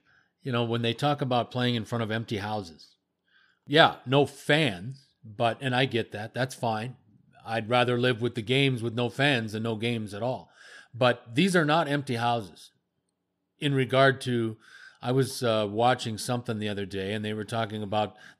you know, when they talk about playing in front of empty houses, yeah, no fans, but and I get that. That's fine. I'd rather live with the games with no fans and no games at all, but these are not empty houses. In regard to, I was uh, watching something the other day, and they were talking about